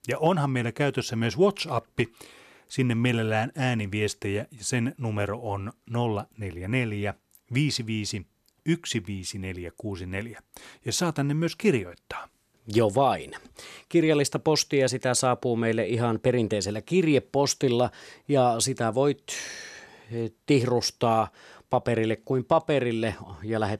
Ja onhan meillä käytössä myös WhatsApp, sinne mielellään ääniviestejä ja sen numero on 044 55 15464. Ja saatanne tänne myös kirjoittaa? Joo vain. Kirjallista postia, sitä saapuu meille ihan perinteisellä kirjepostilla, ja sitä voit. Tihrustaa paperille kuin paperille ja